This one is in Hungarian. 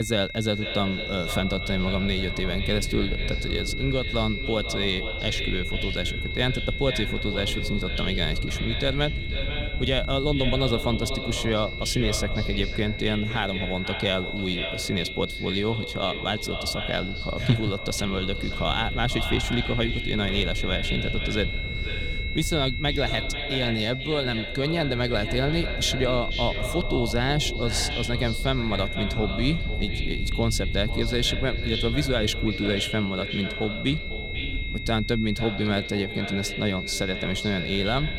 ezzel tudtam fenntartani magam négy-öt éven keresztül, tehát hogy ez ingatlan, portré esküvő fotózásokat jelent, a portré fotózáshoz nyitottam igen egy kis műtermet. Ugye a Londonban az a fantasztikus, hogy a, a, színészeknek egyébként ilyen három havonta kell új színészportfólió, hogyha változott a szakálluk, ha kihullott a szemöldökük, ha máshogy fésülik a hajukat, ugye nagyon éles a verseny, tehát ott azért Viszonylag meg lehet élni ebből, nem könnyen, de meg lehet élni. És ugye a, a fotózás az, az nekem fennmaradt, mint hobbi, egy elképzelésekben, illetve a vizuális kultúra is fennmaradt, mint hobbi, vagy talán több, mint hobbi, mert egyébként én ezt nagyon szeretem és nagyon élem.